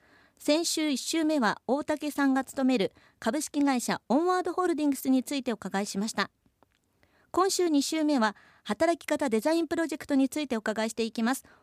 先週1週目は大竹さんが勤める株式会社オンワードホールディングスについてお伺いしました今週2週目は働き方デザインプロジェクトについてお伺いしていきます